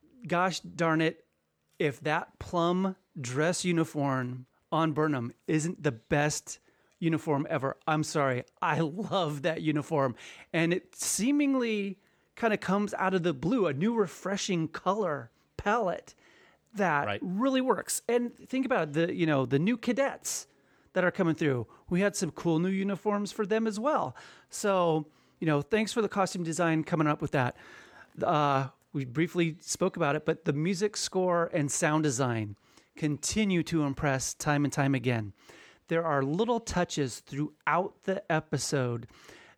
gosh darn it, if that plum dress uniform on Burnham isn't the best uniform ever i'm sorry i love that uniform and it seemingly kind of comes out of the blue a new refreshing color palette that right. really works and think about it, the you know the new cadets that are coming through we had some cool new uniforms for them as well so you know thanks for the costume design coming up with that uh We briefly spoke about it, but the music score and sound design continue to impress time and time again. There are little touches throughout the episode